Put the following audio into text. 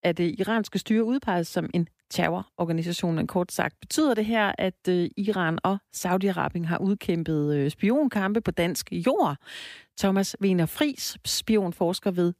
er det iranske styre udpeget som en terrororganisation. kort sagt betyder det her, at øh, Iran og Saudi-Arabien har udkæmpet øh, spionkampe på dansk jord. Thomas Wiener Friis, spionforsker ved